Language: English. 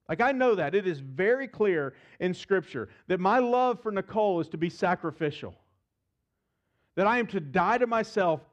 Like I know that. It is very clear in Scripture that my love for Nicole is to be sacrificial. That I am to die to myself